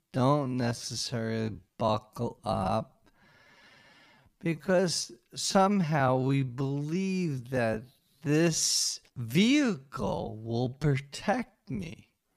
don't necessarily buckle up because somehow we believe that this vehicle will protect me